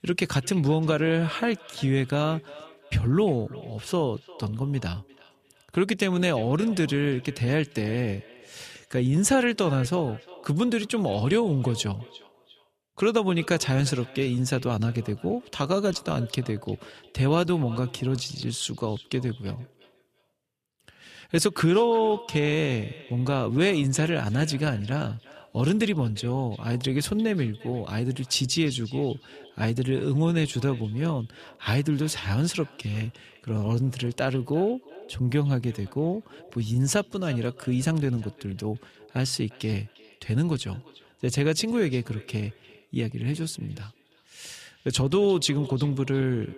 이렇게 같은 무언가를 할 기회가 별로 없었던 겁니다. 그렇기 때문에 어른들을 이렇게 대할 때, 그러니까 인사를 떠나서 그분들이 좀 어려운 거죠. 그러다 보니까 자연스럽게 인사도 안 하게 되고, 다가가지도 않게 되고, 대화도 뭔가 길어질 수가 없게 되고요. 그래서 그렇게 뭔가 왜 인사를 안 하지가 아니라, 어른들이 먼저 아이들에게 손 내밀고, 아이들을 지지해주고, 아이들을 응원해주다 보면, 아이들도 자연스럽게 그런 어른들을 따르고, 존경하게 되고, 뭐 인사뿐 아니라 그 이상 되는 것들도 할수 있게 되는 거죠. 제가 친구에게 그렇게 이야기를 해줬습니다. 저도 지금 고등부를